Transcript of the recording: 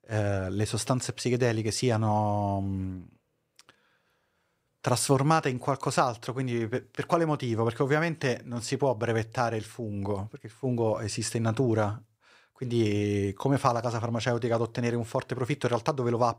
le sostanze psichedeliche siano. Trasformate in qualcos'altro. Quindi, per, per quale motivo? Perché ovviamente non si può brevettare il fungo, perché il fungo esiste in natura. Quindi, come fa la casa farmaceutica ad ottenere un forte profitto in realtà, dove lo va a